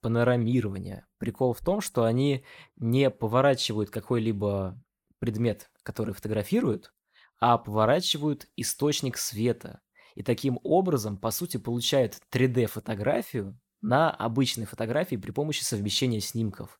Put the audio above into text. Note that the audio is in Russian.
панорамирования. Прикол в том, что они не поворачивают какой-либо предмет, который фотографируют, а поворачивают источник света. И таким образом, по сути, получает 3D-фотографию на обычной фотографии при помощи совмещения снимков.